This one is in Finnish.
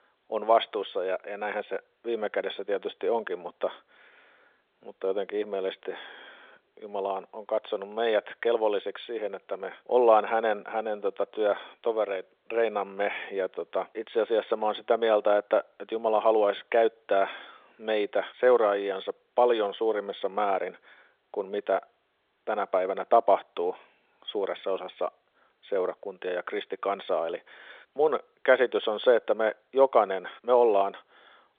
on vastuussa. Ja, ja näinhän se viime kädessä tietysti onkin, mutta, mutta jotenkin ihmeellisesti Jumala on, on katsonut meidät kelvolliseksi siihen, että me ollaan hänen, hänen tota työ, tovereit, reinamme Ja tota, itse asiassa mä oon sitä mieltä, että, että Jumala haluaisi käyttää meitä seuraajiansa paljon suurimmissa määrin kuin mitä tänä päivänä tapahtuu suuressa osassa seurakuntia ja kristikansaa. Eli mun käsitys on se, että me jokainen, me ollaan